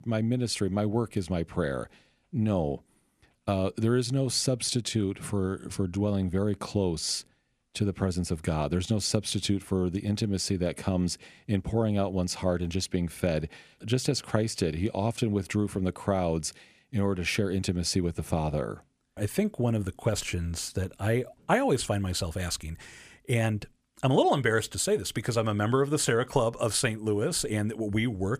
my ministry my work is my prayer no uh, there is no substitute for for dwelling very close to the presence of god there's no substitute for the intimacy that comes in pouring out one's heart and just being fed just as christ did he often withdrew from the crowds in order to share intimacy with the father i think one of the questions that i i always find myself asking and i'm a little embarrassed to say this because i'm a member of the sarah club of st louis and we